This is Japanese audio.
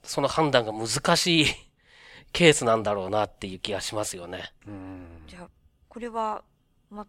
その判断が難しいケースなんだろうなっていう気がしますよね。じゃあ、これは、ま